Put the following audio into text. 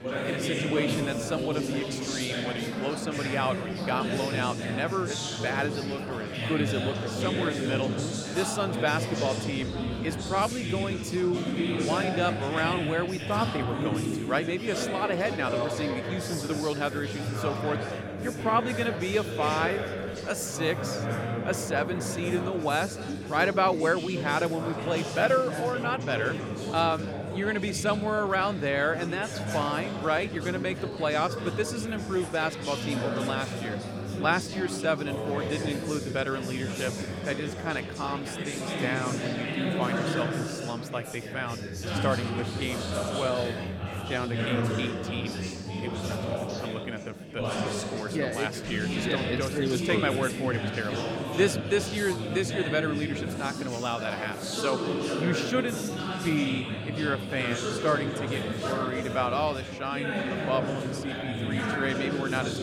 in a situation that's somewhat of the extreme, whether you blow somebody out or you got blown out, you're never as bad as it looked or as good as it looked. You're somewhere in the middle. Mm-hmm. This Suns basketball team is probably going to Wind up around where we thought they were going to, right? Maybe a slot ahead now that we're seeing the Houstons of the world have their issues and so forth. You're probably going to be a five, a six, a seven seed in the West, right about where we had it when we played better or not better. Um, you're going to be somewhere around there, and that's fine, right? You're going to make the playoffs, but this is an improved basketball team over last year. Last year's seven and four didn't include the veteran leadership. That just kind of calms things down when you do find yourself in slumps, like they found, starting with game twelve down to game eighteen. It was not good. I'm looking at the the, the scores yeah, from last it, year. Just yeah, don't just, just take my word for it. Yeah. It was terrible. This this year this year the veteran leadership's not going to allow that to happen. So you shouldn't be, if you're a fan, starting to get worried about all oh, the shine from the bubble and the CP three trade. Maybe we're not as